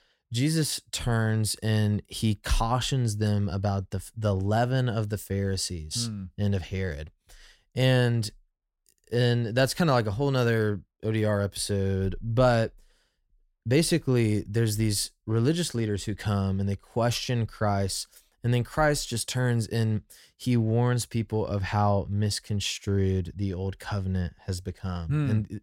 Jesus turns and he cautions them about the the leaven of the Pharisees mm. and of Herod, and and that's kind of like a whole nother, odr episode but basically there's these religious leaders who come and they question christ and then christ just turns in he warns people of how misconstrued the old covenant has become hmm. and